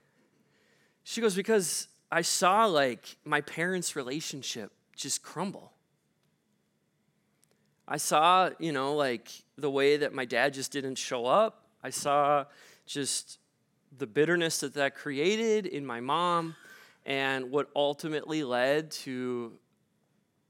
She goes because I saw like my parents' relationship just crumble. I saw, you know, like the way that my dad just didn't show up. I saw just the bitterness that that created in my mom and what ultimately led to